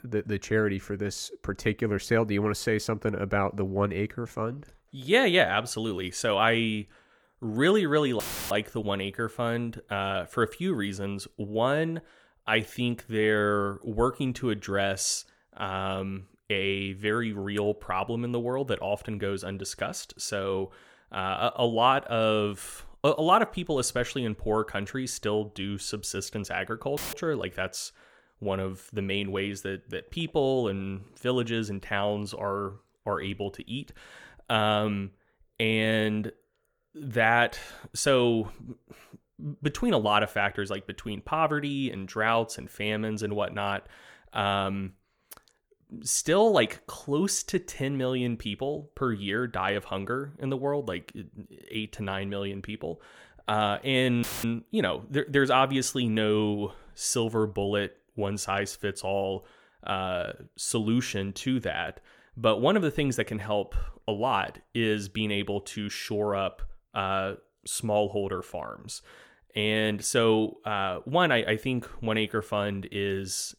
the, the charity for this particular sale. Do you want to say something about the One Acre Fund? Yeah, yeah, absolutely. So I really, really like the One Acre Fund uh, for a few reasons. One, I think they're working to address. Um, a very real problem in the world that often goes undiscussed. So, uh, a lot of a lot of people, especially in poor countries, still do subsistence agriculture. Like that's one of the main ways that that people and villages and towns are are able to eat. Um, and that so between a lot of factors, like between poverty and droughts and famines and whatnot. Um, still like close to 10 million people per year die of hunger in the world like eight to nine million people uh and you know there, there's obviously no silver bullet one size fits all uh solution to that but one of the things that can help a lot is being able to shore up uh smallholder farms and so uh, one I, I think one acre fund is,